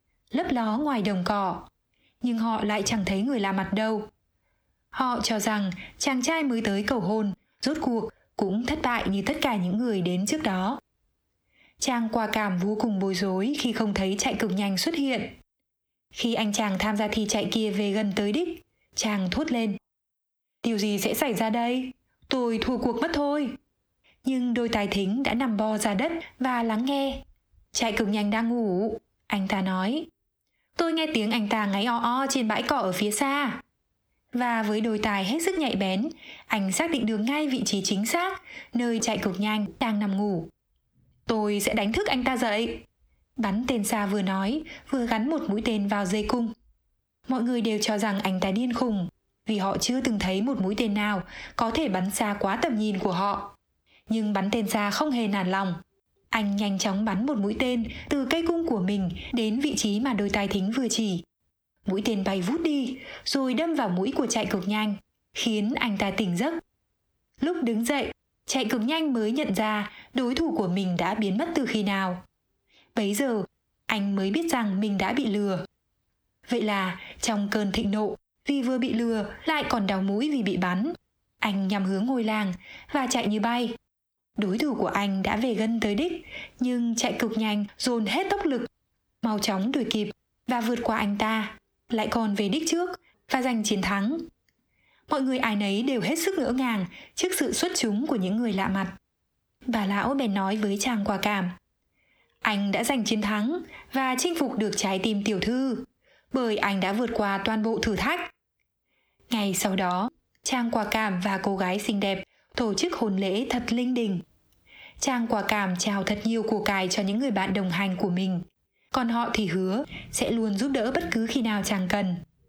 lấp ló ngoài đồng cỏ. Nhưng họ lại chẳng thấy người lạ mặt đâu. Họ cho rằng chàng trai mới tới cầu hôn, rốt cuộc, cũng thất bại như tất cả những người đến trước đó. Chàng qua cảm vô cùng bối rối khi không thấy chạy cực nhanh xuất hiện. Khi anh chàng tham gia thi chạy kia về gần tới đích, chàng thốt lên. Điều gì sẽ xảy ra đây? Tôi thua cuộc mất thôi. Nhưng đôi tài thính đã nằm bo ra đất và lắng nghe. Chạy cực nhanh đang ngủ, anh ta nói. Tôi nghe tiếng anh ta ngáy o o trên bãi cỏ ở phía xa. Và với đôi tài hết sức nhạy bén, anh xác định được ngay vị trí chính xác nơi chạy cực nhanh đang nằm ngủ. Tôi sẽ đánh thức anh ta dậy. Bắn tên xa vừa nói, vừa gắn một mũi tên vào dây cung. Mọi người đều cho rằng anh ta điên khùng, vì họ chưa từng thấy một mũi tên nào có thể bắn xa quá tầm nhìn của họ nhưng bắn tên xa không hề nản lòng anh nhanh chóng bắn một mũi tên từ cây cung của mình đến vị trí mà đôi tai thính vừa chỉ mũi tên bay vút đi rồi đâm vào mũi của chạy cực nhanh khiến anh ta tỉnh giấc lúc đứng dậy chạy cực nhanh mới nhận ra đối thủ của mình đã biến mất từ khi nào bấy giờ anh mới biết rằng mình đã bị lừa vậy là trong cơn thịnh nộ vì vừa bị lừa lại còn đau mũi vì bị bắn. Anh nhằm hướng ngôi làng và chạy như bay. Đối thủ của anh đã về gần tới đích, nhưng chạy cực nhanh dồn hết tốc lực, mau chóng đuổi kịp và vượt qua anh ta, lại còn về đích trước và giành chiến thắng. Mọi người ai nấy đều hết sức ngỡ ngàng trước sự xuất chúng của những người lạ mặt. Bà lão bèn nói với chàng quả cảm. Anh đã giành chiến thắng và chinh phục được trái tim tiểu thư, bởi anh đã vượt qua toàn bộ thử thách ngày sau đó trang quả cảm và cô gái xinh đẹp tổ chức hồn lễ thật linh đình trang quả cảm trao thật nhiều của cài cho những người bạn đồng hành của mình còn họ thì hứa sẽ luôn giúp đỡ bất cứ khi nào chàng cần